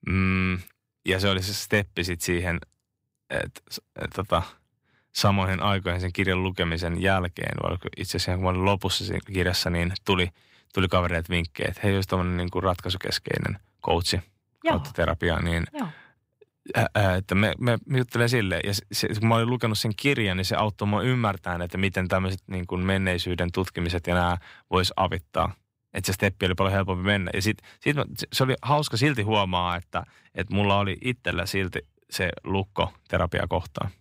Mm, ja se oli se steppi siihen, että, että, että, että, että, että samoin aikoihin sen kirjan lukemisen jälkeen, itse asiassa kun olin lopussa siinä kirjassa, niin tuli, tuli kavereet vinkkejä, että hei, olisi niin ratkaisukeskeinen koutsi, Joo. terapiaa niin Joo. Ä, ä, että me, me, me silleen. Ja se, se, kun mä olin lukenut sen kirjan, niin se auttoi mua ymmärtämään, että miten tämmöiset niin menneisyyden tutkimiset ja nämä vois avittaa. Että se steppi oli paljon helpompi mennä. Ja sit, sit mä, se oli hauska silti huomaa, että, että mulla oli itsellä silti se lukko terapia kohtaan.